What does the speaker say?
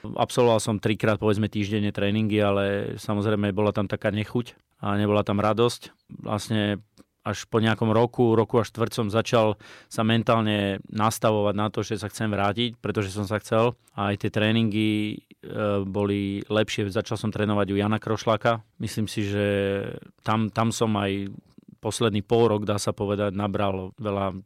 absolvoval som trikrát, povedzme, týždenne tréningy, ale samozrejme bola tam taká nechuť a nebola tam radosť. Vlastne až po nejakom roku, roku až tvrd som začal sa mentálne nastavovať na to, že sa chcem vrátiť, pretože som sa chcel. A aj tie tréningy boli lepšie. Začal som trénovať u Jana Krošlaka. Myslím si, že tam, tam, som aj posledný pol rok, dá sa povedať, nabral veľa